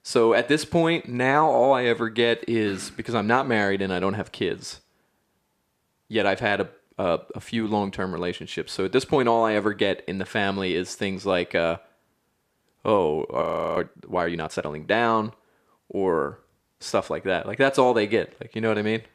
So at this point, now all I ever get is because I'm not married and I don't have kids yet i've had a, a, a few long-term relationships so at this point all i ever get in the family is things like uh, oh are, why are you not settling down or stuff like that like that's all they get like you know what i mean